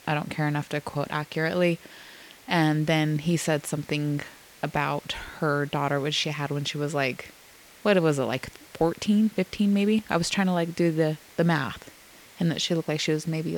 i don't care enough to quote accurately and then he said something about her daughter which she had when she was like what was it like 14 15 maybe I was trying to like do the the math and that she looked like she was maybe